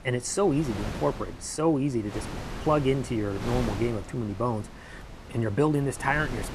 and it's so easy to incorporate. It's so easy to just plug into your normal game of too many bones and you're building this tyrant and you're